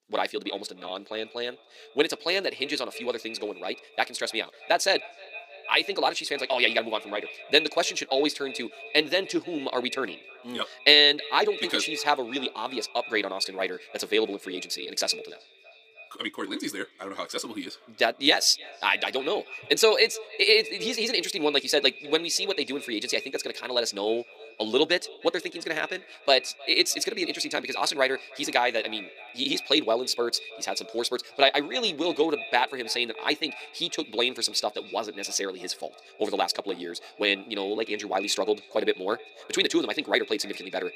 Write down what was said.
what I feel to be almost a non-plan plan. When it's a plan that hinges on a few other things going right, that can stress me out. That said, I think a lot of Chiefs fans are like, "Oh yeah, you got to move on from Ryder. Then the question should always turn to, "And then to whom are we turning?" Yeah, and I don't think because the Chiefs have a really obvious upgrade on Austin Ryder that's available in free agency and accessible to them. I mean, Corey Lindsey's there. I don't know how accessible he is. That yes. I, I don't know. And so it's, it, it's it, he's he's an interesting one. Like you said, like when we see what they do in free agency, I think that's going to kind of let us know a little bit what they're thinking is going to happen. But it, it's, it's going to be an interesting time because Austin Ryder, he's a guy that, I mean, he's played well in spurts. He's had some poor spurts. But I, I really will go to bat for him saying that I think he took blame for some stuff that wasn't necessarily his fault over the last couple of years when, you know, like Andrew Wiley struggled quite a bit more. Between the two of them, I think Ryder played significantly better